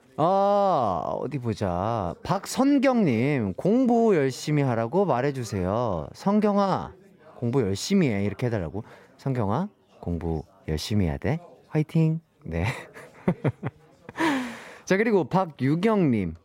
어, 아, 어디 보자. 박선경님, 공부 열심히 하라고 말해주세요. 성경아, 공부 열심히 해. 이렇게 해달라고. 성경아, 공부 열심히 해야 돼. 파이팅. 네. 자 그리고 박유경님